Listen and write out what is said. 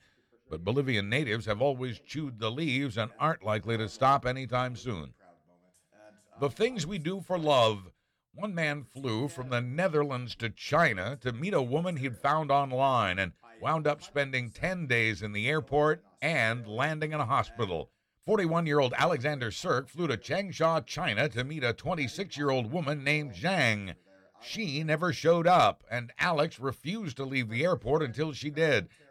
but bolivian natives have always chewed the leaves and aren't likely to stop anytime soon the things we do for love one man flew from the netherlands to china to meet a woman he'd found online and wound up spending 10 days in the airport and landing in a hospital 41 year old alexander sirk flew to changsha china to meet a 26 year old woman named zhang. she never showed up and alex refused to leave the airport until she did